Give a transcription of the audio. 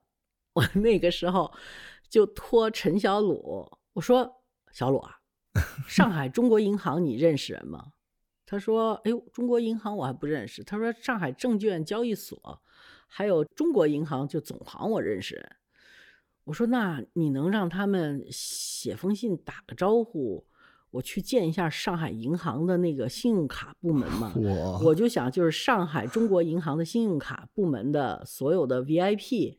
我那个时候就托陈小鲁，我说小鲁啊，上海中国银行你认识人吗？他说：“哎呦，中国银行我还不认识。”他说：“上海证券交易所还有中国银行就总行我认识人。”我说：“那你能让他们写封信打个招呼，我去见一下上海银行的那个信用卡部门吗？”我我就想就是上海中国银行的信用卡部门的所有的 VIP。